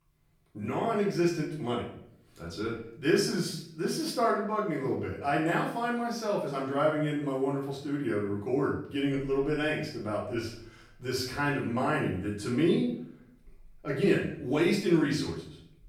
non-existent money. That's it. This is this is starting to bug me a little bit. I now find myself as I'm driving into my wonderful studio to record, getting a little bit angst about this, this kind of mining that to me, again, wasting resources.